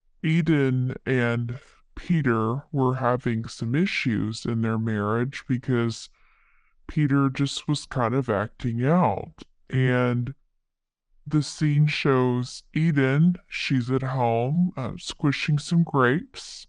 Eden and Peter were having some issues in their marriage because. Peter just was kind of acting out. And the scene shows Eden, she's at home uh, squishing some grapes,